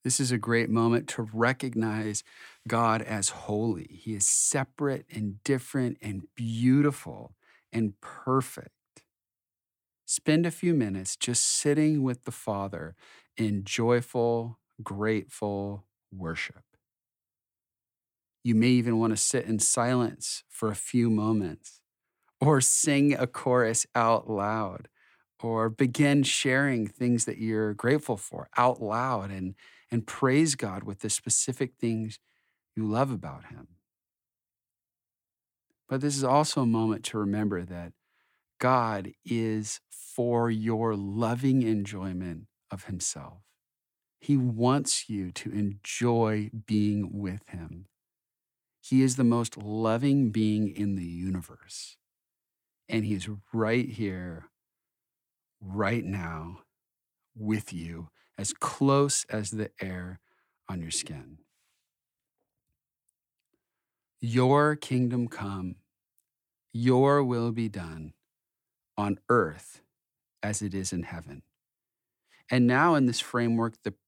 This is a great moment to recognize God as holy. He is separate and different and beautiful and perfect. Spend a few minutes just sitting with the Father in joyful, grateful worship. You may even want to sit in silence for a few moments or sing a chorus out loud or begin sharing things that you're grateful for out loud and, and praise God with the specific things you love about Him. But this is also a moment to remember that God is for your loving enjoyment of Himself. He wants you to enjoy being with Him. He is the most loving being in the universe. And he's right here, right now, with you, as close as the air on your skin. Your kingdom come, your will be done on earth as it is in heaven. And now, in this framework, the